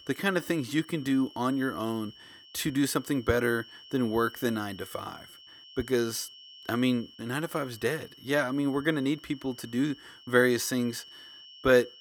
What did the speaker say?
the kind of things you can do on your own to do something better than work the nine to five. Because I mean, the nine to five is dead. Yeah, I mean, we're going to need people to do various things. But